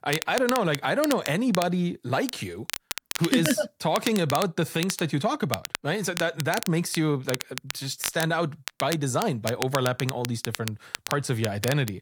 I, I don't know. Like I don't know anybody like you. who is talking about the things that you talk about, right? So that that makes you like just stand out by design by overlapping all these different parts of your identity,